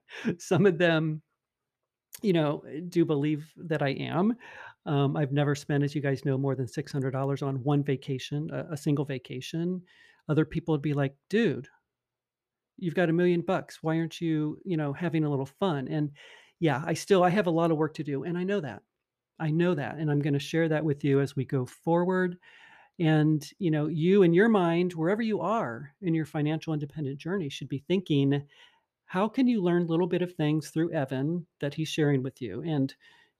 some of them, you know, do believe that I am. Um, I've never spent, as you guys know, more than $600 on one vacation, a, a single vacation. Other people would be like, dude, you've got a million bucks. Why aren't you, you know, having a little fun? And yeah i still i have a lot of work to do and i know that i know that and i'm going to share that with you as we go forward and you know you and your mind wherever you are in your financial independent journey should be thinking how can you learn a little bit of things through evan that he's sharing with you and